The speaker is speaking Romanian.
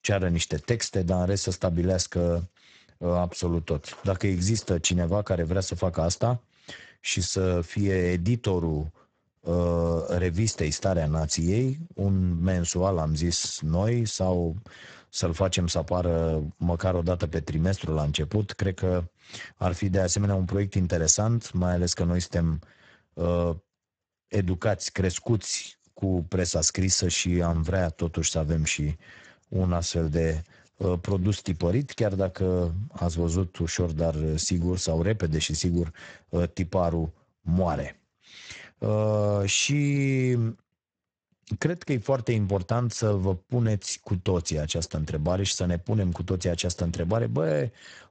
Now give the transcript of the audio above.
ceară niște texte, dar în rest să stabilească uh, absolut tot. Dacă există cineva care vrea să facă asta și să fie editorul uh, revistei Starea Nației, un mensual am zis noi sau să l facem să apară măcar o dată pe trimestru la început, cred că ar fi de asemenea un proiect interesant, mai ales că noi suntem uh, educați crescuți cu presa scrisă și am vrea totuși să avem și un astfel de uh, produs tipărit, chiar dacă ați văzut ușor, dar sigur sau repede și sigur uh, tiparul moare. Uh, și Cred că e foarte important să vă puneți cu toții această întrebare și să ne punem cu toții această întrebare. Bă,